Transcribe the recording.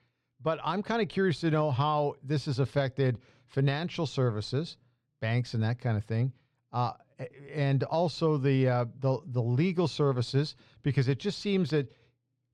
but i'm kind of curious to know how this has affected financial services banks and that kind of thing uh, and also the, uh, the, the legal services because it just seems that